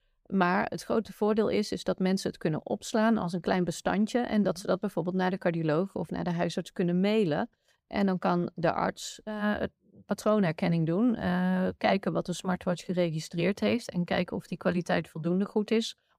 Maar het grote voordeel is, is dat mensen het kunnen opslaan als een klein bestandje en dat ze dat bijvoorbeeld naar de cardioloog of naar de huisarts kunnen mailen. En dan kan de arts het uh, patroonherkenning doen, uh, kijken wat de smartwatch geregistreerd heeft en kijken of die kwaliteit voldoende goed is